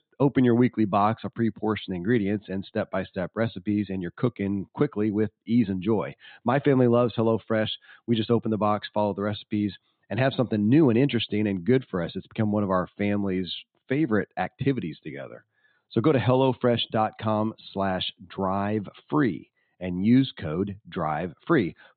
open your weekly box of pre-portioned ingredients and step-by-step recipes, and you're cooking quickly with ease and joy. My family loves HelloFresh. We just open the box, follow the recipes, and have something new and interesting and good for us. It's become one of our family's favorite activities together. So go to HelloFresh.com/slash drive free. And use code DRIVE FREE